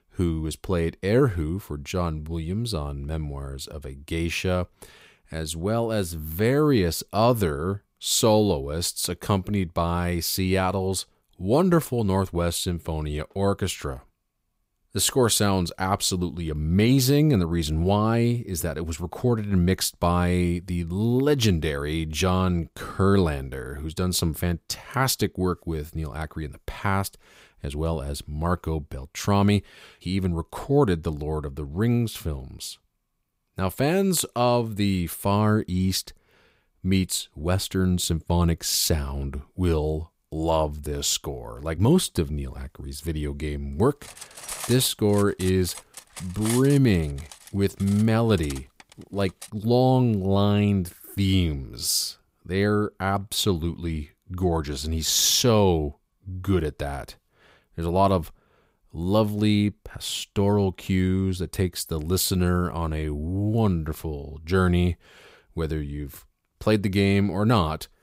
who has played Erhu for John Williams on Memoirs of a Geisha, as well as various other soloists accompanied by Seattle's wonderful Northwest Symphonia Orchestra. The score sounds absolutely amazing, and the reason why is that it was recorded and mixed by the legendary John Curlander, who's done some fantastic work with Neil Ackery in the past. As well as Marco Beltrami. He even recorded the Lord of the Rings films. Now, fans of the Far East meets Western Symphonic Sound will love this score. Like most of Neil Ackery's video game work, this score is brimming with melody, like long lined themes. They're absolutely gorgeous, and he's so good at that. There's a lot of lovely pastoral cues that takes the listener on a wonderful journey whether you've played the game or not.